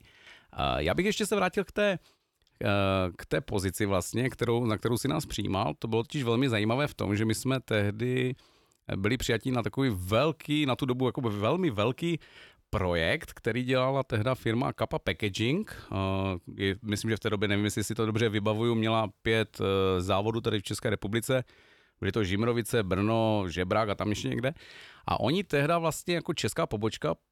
Já bych ještě se vrátil k té, k té pozici, vlastně, kterou, na kterou si nás přijímal. To bylo totiž velmi zajímavé v tom, že my jsme tehdy byli přijatí na takový velký, na tu dobu jako velmi velký projekt, který dělala tehda firma Kappa Packaging. Myslím, že v té době, nevím, jestli si to dobře vybavuju, měla pět závodů tady v České republice kde to Žimrovice, Brno, Žebrák a tam ještě někde. A oni tehda vlastně jako Česká pobočka,